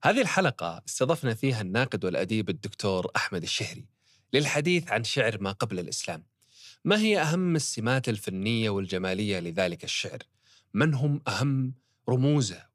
هذه الحلقة استضفنا فيها الناقد والأديب الدكتور أحمد الشهري للحديث عن شعر ما قبل الإسلام ما هي أهم السمات الفنية والجمالية لذلك الشعر؟ من هم أهم رموزه